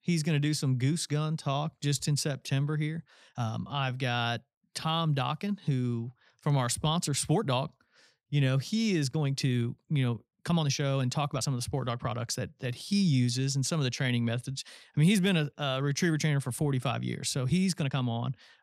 He's going to do some goose gun talk just in September here. Um, I've got Tom Dockin, who from our sponsor Sport Dog, you know, he is going to you know come on the show and talk about some of the Sport Dog products that that he uses and some of the training methods. I mean, he's been a, a retriever trainer for forty five years, so he's going to come on,